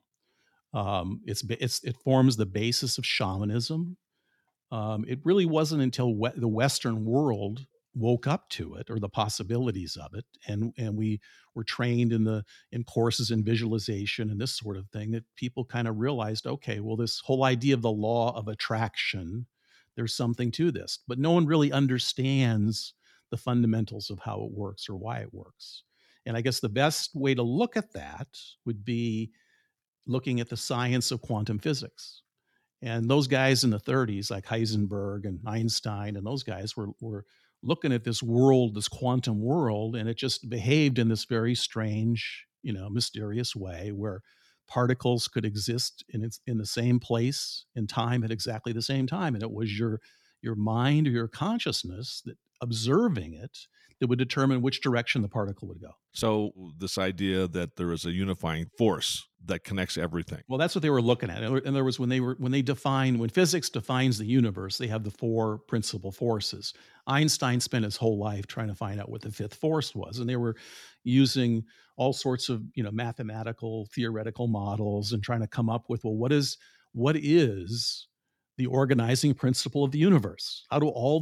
Um, it's, it's, it forms the basis of shamanism. Um, it really wasn't until we, the Western world woke up to it or the possibilities of it and and we were trained in the in courses in visualization and this sort of thing that people kind of realized okay well this whole idea of the law of attraction there's something to this but no one really understands the fundamentals of how it works or why it works and i guess the best way to look at that would be looking at the science of quantum physics and those guys in the 30s like heisenberg and einstein and those guys were were looking at this world this quantum world and it just behaved in this very strange you know mysterious way where particles could exist in its in the same place in time at exactly the same time and it was your your mind or your consciousness that observing it that would determine which direction the particle would go so this idea that there is a unifying force that connects everything well that's what they were looking at and there was when they were when they define when physics defines the universe they have the four principal forces einstein spent his whole life trying to find out what the fifth force was and they were using all sorts of you know mathematical theoretical models and trying to come up with well what is what is the organizing principle of the universe how do all